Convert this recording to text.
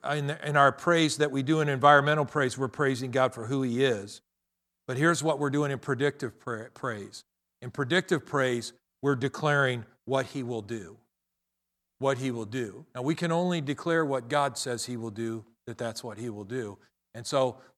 in our praise that we do in environmental praise, we're praising God for who He is. But here's what we're doing in predictive pra- praise. In predictive praise, we're declaring what He will do. What He will do. Now, we can only declare what God says He will do, that that's what He will do. And so